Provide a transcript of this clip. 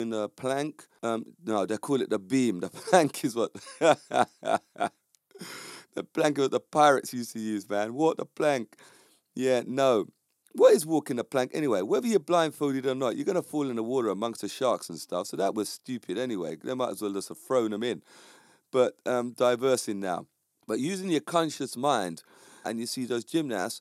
a plank. Um, no, they call it the beam. The plank is what The plank what the pirates used to use, man. What the plank? Yeah, no. What is walking a plank anyway? Whether you're blindfolded or not, you're going to fall in the water amongst the sharks and stuff. So that was stupid anyway. They might as well just have thrown them in. But um, diversing now. But using your conscious mind, and you see those gymnasts